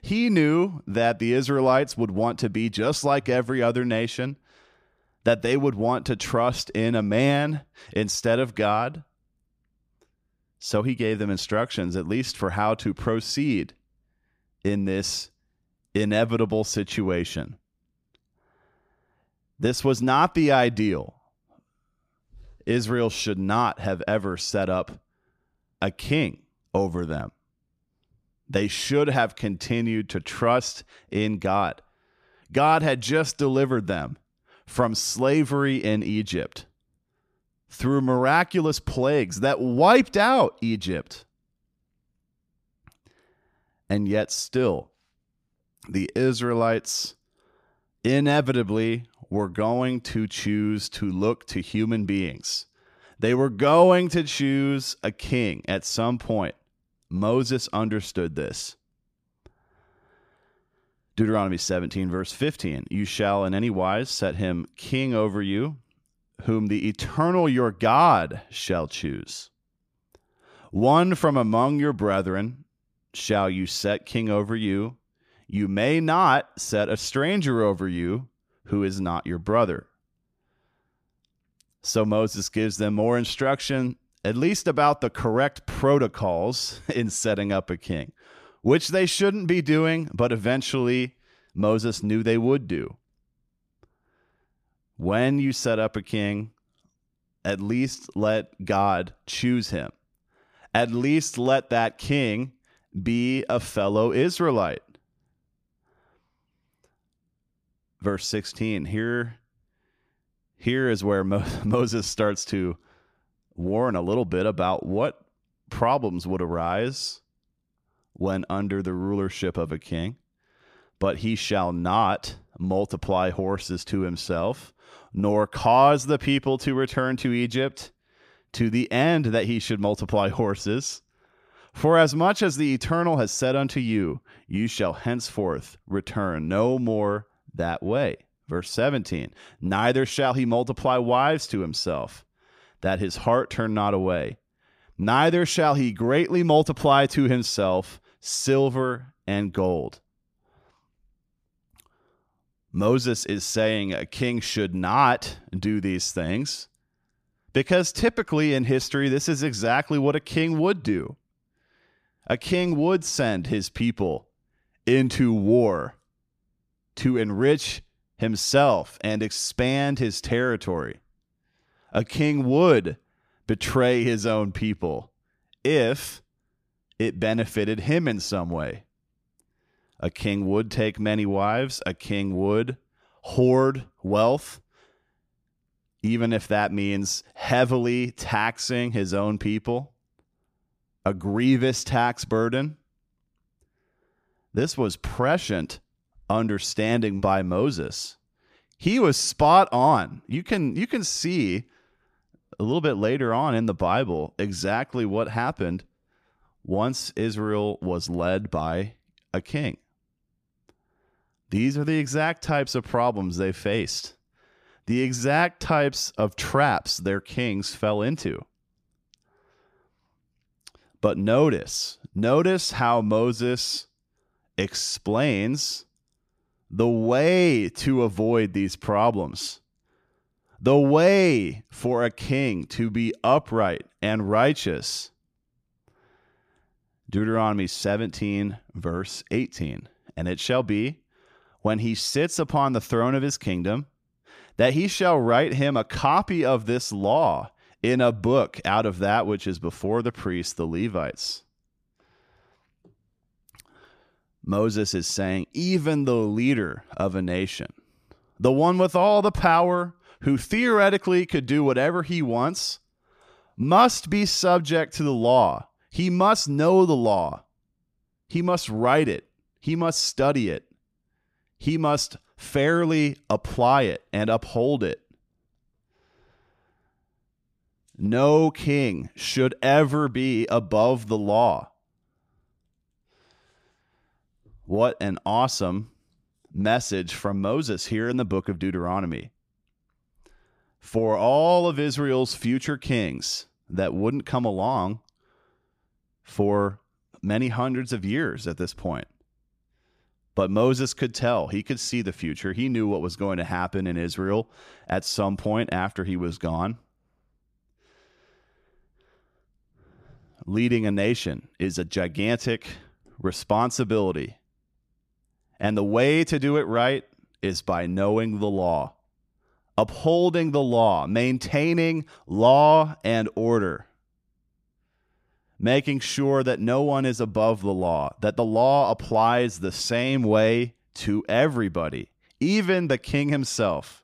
He knew that the Israelites would want to be just like every other nation, that they would want to trust in a man instead of God. So he gave them instructions, at least for how to proceed in this inevitable situation. This was not the ideal. Israel should not have ever set up a king over them. They should have continued to trust in God. God had just delivered them from slavery in Egypt. Through miraculous plagues that wiped out Egypt. And yet, still, the Israelites inevitably were going to choose to look to human beings. They were going to choose a king at some point. Moses understood this. Deuteronomy 17, verse 15 You shall in any wise set him king over you. Whom the eternal your God shall choose. One from among your brethren shall you set king over you. You may not set a stranger over you who is not your brother. So Moses gives them more instruction, at least about the correct protocols in setting up a king, which they shouldn't be doing, but eventually Moses knew they would do. When you set up a king, at least let God choose him. At least let that king be a fellow Israelite. Verse 16 here, here is where Mo- Moses starts to warn a little bit about what problems would arise when under the rulership of a king. But he shall not multiply horses to himself, nor cause the people to return to Egypt, to the end that he should multiply horses. For as much as the Eternal has said unto you, you shall henceforth return no more that way. Verse 17 Neither shall he multiply wives to himself, that his heart turn not away. Neither shall he greatly multiply to himself silver and gold. Moses is saying a king should not do these things because typically in history, this is exactly what a king would do. A king would send his people into war to enrich himself and expand his territory. A king would betray his own people if it benefited him in some way a king would take many wives, a king would hoard wealth even if that means heavily taxing his own people. A grievous tax burden. This was prescient understanding by Moses. He was spot on. You can you can see a little bit later on in the Bible exactly what happened once Israel was led by a king. These are the exact types of problems they faced. The exact types of traps their kings fell into. But notice notice how Moses explains the way to avoid these problems. The way for a king to be upright and righteous. Deuteronomy 17, verse 18. And it shall be. When he sits upon the throne of his kingdom, that he shall write him a copy of this law in a book out of that which is before the priests, the Levites. Moses is saying, even the leader of a nation, the one with all the power, who theoretically could do whatever he wants, must be subject to the law. He must know the law, he must write it, he must study it. He must fairly apply it and uphold it. No king should ever be above the law. What an awesome message from Moses here in the book of Deuteronomy. For all of Israel's future kings that wouldn't come along for many hundreds of years at this point. But Moses could tell. He could see the future. He knew what was going to happen in Israel at some point after he was gone. Leading a nation is a gigantic responsibility. And the way to do it right is by knowing the law, upholding the law, maintaining law and order. Making sure that no one is above the law, that the law applies the same way to everybody, even the king himself.